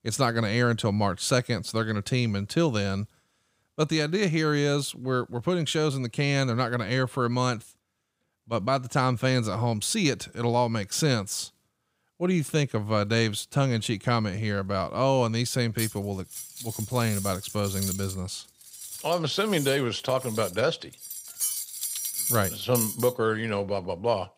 It's not going to air until March 2nd, so they're going to team until then. But the idea here is we're we're putting shows in the can, they're not going to air for a month, but by the time fans at home see it, it'll all make sense. What do you think of uh, Dave's tongue-in-cheek comment here about? Oh, and these same people will will complain about exposing the business. Well, I'm assuming Dave was talking about Dusty, right? Some Booker, you know, blah blah blah. Uh,